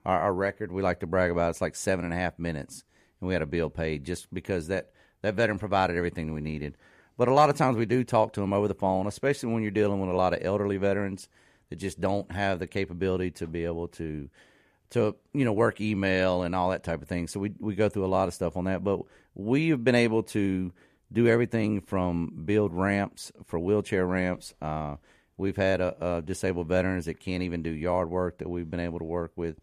our, our record we like to brag about it's like seven and a half minutes and we had a bill paid just because that, that veteran provided everything that we needed but a lot of times we do talk to them over the phone especially when you're dealing with a lot of elderly veterans that just don't have the capability to be able to to, you know, work email and all that type of thing. So we, we go through a lot of stuff on that. But we have been able to do everything from build ramps for wheelchair ramps. Uh, we've had a, a disabled veterans that can't even do yard work that we've been able to work with